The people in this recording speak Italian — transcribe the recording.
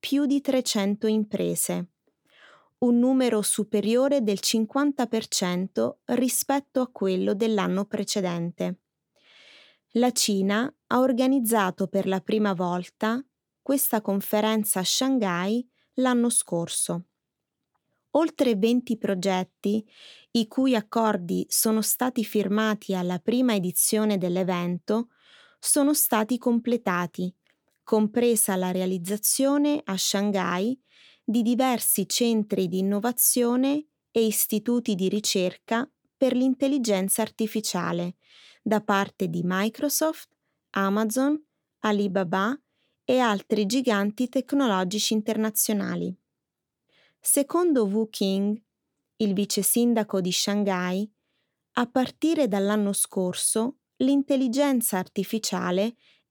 più di 300 imprese, un numero superiore del 50% rispetto a quello dell'anno precedente. La Cina ha organizzato per la prima volta questa conferenza a Shanghai l'anno scorso. Oltre 20 progetti, i cui accordi sono stati firmati alla prima edizione dell'evento, sono stati completati, compresa la realizzazione a Shanghai di diversi centri di innovazione e istituti di ricerca per l'intelligenza artificiale da parte di Microsoft, Amazon, Alibaba e altri giganti tecnologici internazionali. Secondo Wu King, il vice sindaco di Shanghai, a partire dall'anno scorso l'intelligenza artificiale